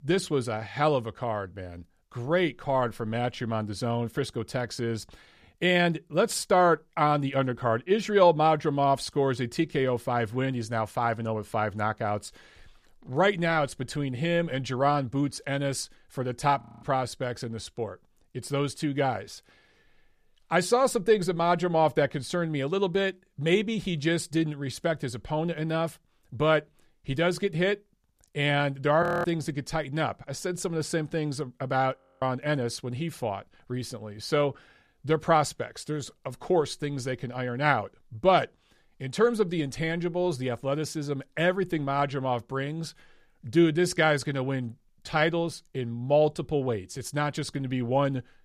this was a hell of a card, man. Great card for on the zone, Frisco, Texas. And let's start on the undercard. Israel Majumov scores a TKO 5 win. He's now 5 and 0 with 5 knockouts. Right now it's between him and Jaron Boots Ennis for the top prospects in the sport. It's those two guys. I saw some things at Majumov that concerned me a little bit. Maybe he just didn't respect his opponent enough, but he does get hit and there are things that could tighten up. I said some of the same things about Jeron Ennis when he fought recently. So their prospects. There's, of course, things they can iron out. But in terms of the intangibles, the athleticism, everything, Modromov brings, dude. This guy's going to win titles in multiple weights. It's not just going to be one